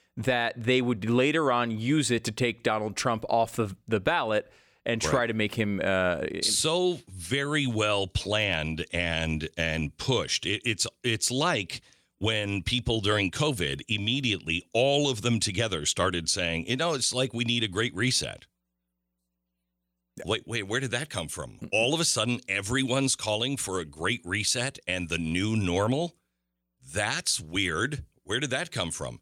That they would later on use it to take Donald Trump off the of the ballot and try right. to make him uh, so very well planned and and pushed. It, it's it's like when people during COVID immediately all of them together started saying, you know, it's like we need a great reset. Wait wait, where did that come from? All of a sudden, everyone's calling for a great reset and the new normal. That's weird. Where did that come from?